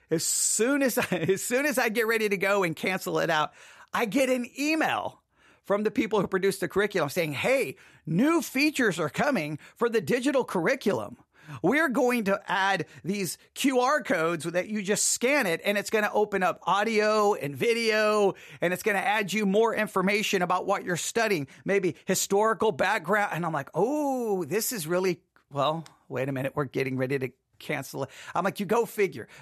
As soon as, I, as soon as I get ready to go and cancel it out, I get an email from the people who produce the curriculum saying, Hey, new features are coming for the digital curriculum. We're going to add these QR codes that you just scan it and it's going to open up audio and video and it's going to add you more information about what you're studying, maybe historical background. And I'm like, Oh, this is really, well, wait a minute. We're getting ready to. Cancel it! I'm like you. Go figure.